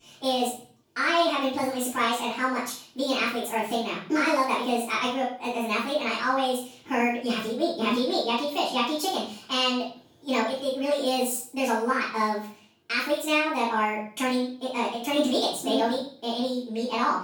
is I have been pleasantly surprised at how much vegan athletes are a thing now. Mm. I love that because I grew up as an athlete and I always heard you have to eat meat, you mm. have to eat meat, you have to eat fish, you have to eat chicken. And you know, it, it really is there's a lot of athletes now that are turning uh, turning mm-hmm. into vegans they mm-hmm. don't eat a- any meat at all